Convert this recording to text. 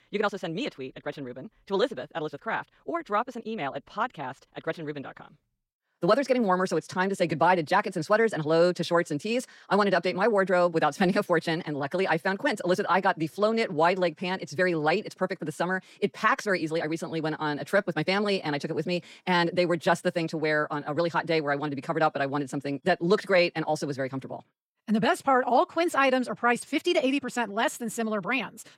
You can also send me a tweet at Gretchen Rubin to Elizabeth at Elizabeth Craft or drop us an email at podcast at gretchenrubin.com. The weather's getting warmer, so it's time to say goodbye to jackets and sweaters and hello to shorts and tees. I wanted to update my wardrobe without spending a fortune, and luckily I found Quince. Elizabeth, I got the Flow Knit wide leg pant. It's very light, it's perfect for the summer. It packs very easily. I recently went on a trip with my family and I took it with me, and they were just the thing to wear on a really hot day where I wanted to be covered up, but I wanted something that looked great and also was very comfortable. And the best part, all Quince items are priced 50 to 80% less than similar brands.